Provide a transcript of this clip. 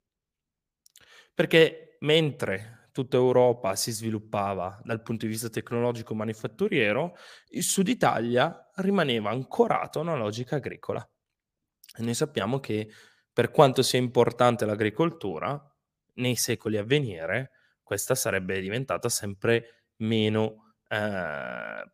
perché mentre tutta Europa si sviluppava dal punto di vista tecnologico manifatturiero, il Sud Italia rimaneva ancorato a una logica agricola. E noi sappiamo che per quanto sia importante l'agricoltura, nei secoli a venire questa sarebbe diventata sempre meno eh,